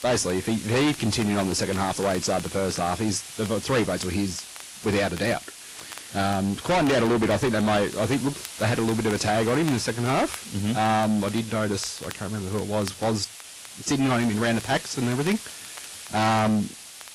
basically, if he he continued on the second half the way he started the first half, he's, the three votes were his without a doubt. Um, quietened out a little bit. I think they might I think look they had a little bit of a tag on him in the second half. Mm-hmm. Um I did notice I can't remember who it was, was sitting on him and ran the packs and everything. Um